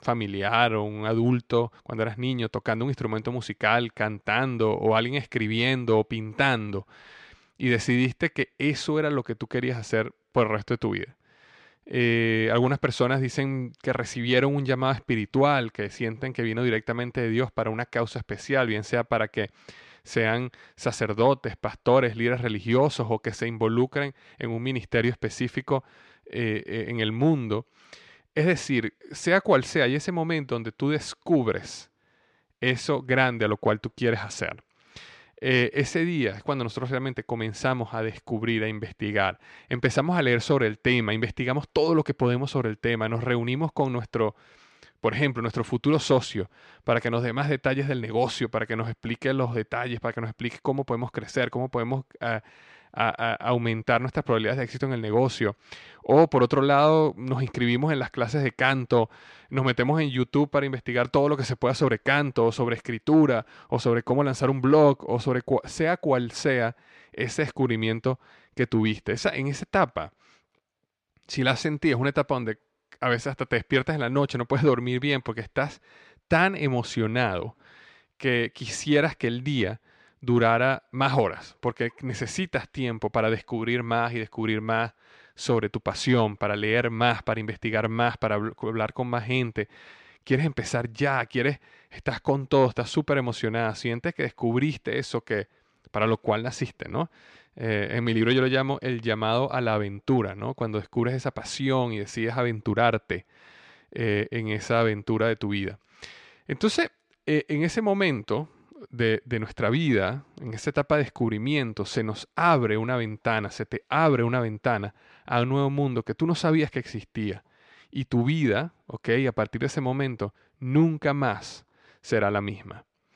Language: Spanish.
familiar o un adulto cuando eras niño tocando un instrumento musical, cantando o alguien escribiendo o pintando y decidiste que eso era lo que tú querías hacer por el resto de tu vida. Eh, algunas personas dicen que recibieron un llamado espiritual, que sienten que vino directamente de Dios para una causa especial, bien sea para que sean sacerdotes, pastores, líderes religiosos o que se involucren en un ministerio específico eh, en el mundo. Es decir, sea cual sea, y ese momento donde tú descubres eso grande a lo cual tú quieres hacer. Eh, ese día es cuando nosotros realmente comenzamos a descubrir, a investigar, empezamos a leer sobre el tema, investigamos todo lo que podemos sobre el tema, nos reunimos con nuestro, por ejemplo, nuestro futuro socio, para que nos dé más detalles del negocio, para que nos explique los detalles, para que nos explique cómo podemos crecer, cómo podemos... Uh, a aumentar nuestras probabilidades de éxito en el negocio. O por otro lado, nos inscribimos en las clases de canto, nos metemos en YouTube para investigar todo lo que se pueda sobre canto, o sobre escritura, o sobre cómo lanzar un blog, o sobre cu- sea cual sea ese descubrimiento que tuviste. Esa, en esa etapa, si la sentí, es una etapa donde a veces hasta te despiertas en la noche, no puedes dormir bien porque estás tan emocionado que quisieras que el día. Durará más horas, porque necesitas tiempo para descubrir más y descubrir más sobre tu pasión, para leer más, para investigar más, para hablar con más gente. Quieres empezar ya, quieres, estás con todo, estás súper emocionada, sientes que descubriste eso que, para lo cual naciste, ¿no? Eh, en mi libro yo lo llamo El llamado a la aventura, ¿no? Cuando descubres esa pasión y decides aventurarte eh, en esa aventura de tu vida. Entonces, eh, en ese momento. De, de nuestra vida, en esa etapa de descubrimiento, se nos abre una ventana, se te abre una ventana a un nuevo mundo que tú no sabías que existía y tu vida, ok, a partir de ese momento nunca más será la misma.